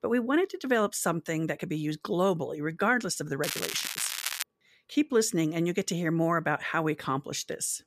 but we wanted to develop something that could be used globally, regardless of the regulations. Keep listening, and you'll get to hear more about how we accomplished this.